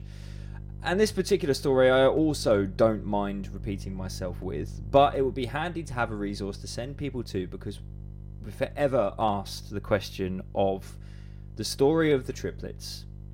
and this particular story i also don't mind repeating myself with but it would be handy to have a resource to send people to because we're forever asked the question of the story of the triplets